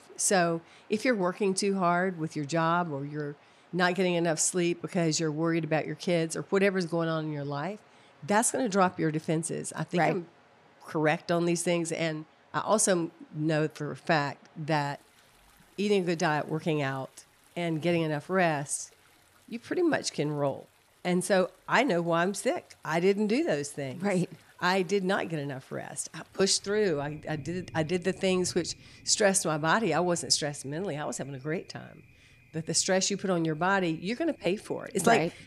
So if you're working too hard with your job or you're not getting enough sleep because you're worried about your kids or whatever's going on in your life, that's going to drop your defenses. I think right? I'm correct on these things. And I also know for a fact that eating a good diet, working out, and getting enough rest, you pretty much can roll. And so I know why I'm sick. I didn't do those things. Right. I did not get enough rest. I pushed through. I, I did I did the things which stressed my body. I wasn't stressed mentally. I was having a great time. But the stress you put on your body, you're gonna pay for it. It's right. like